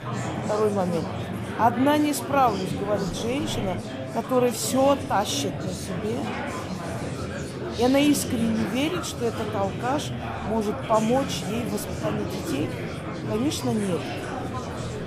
Второй момент. Одна не справлюсь, говорит женщина, которая все тащит на себе. И она искренне верит, что этот алкаш может помочь ей в воспитании детей? Конечно, нет.